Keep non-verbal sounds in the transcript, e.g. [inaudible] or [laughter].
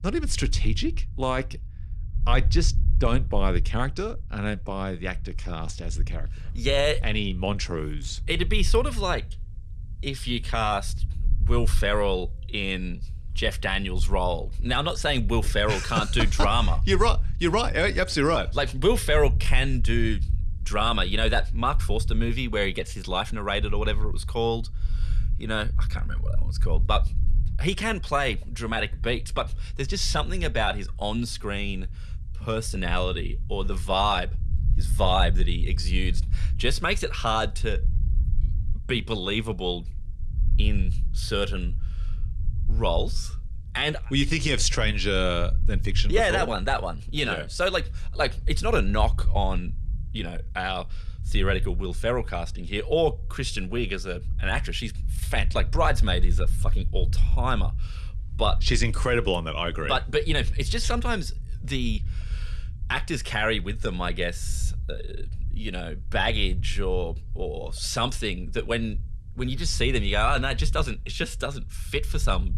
not even strategic. Like I just. Don't buy the character and don't buy the actor cast as the character. Yeah. Any montrose. It'd be sort of like if you cast Will Ferrell in Jeff Daniels' role. Now, I'm not saying Will Ferrell can't do drama. [laughs] You're right. You're right. You're absolutely right. Like, Will Ferrell can do drama. You know, that Mark Forster movie where he gets his life narrated or whatever it was called. You know, I can't remember what that one was called. But he can play dramatic beats, but there's just something about his on screen. Personality or the vibe, his vibe that he exudes, just makes it hard to be believable in certain roles. And Were you think you have stranger than fiction. Yeah, before? that one, that one. You know, yeah. so like, like it's not a knock on you know our theoretical Will Ferrell casting here or Christian Wig as a, an actress. She's fat, like bridesmaid. Is a fucking all timer, but she's incredible on that. I agree. But but you know, it's just sometimes the actors carry with them i guess uh, you know baggage or or something that when when you just see them you go oh that no, just doesn't it just doesn't fit for some